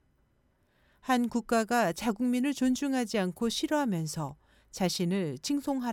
한 국가가 자국민을 존중하지 않고 싫어하면서 자신을